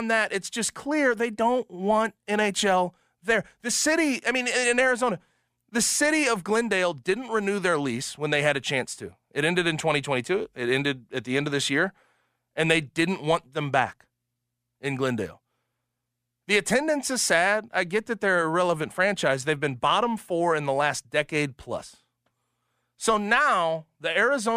that it's just clear they don't want nhl there the city i mean in, in arizona the city of glendale didn't renew their lease when they had a chance to it ended in 2022 it ended at the end of this year and they didn't want them back in glendale the attendance is sad i get that they're a relevant franchise they've been bottom four in the last decade plus so now the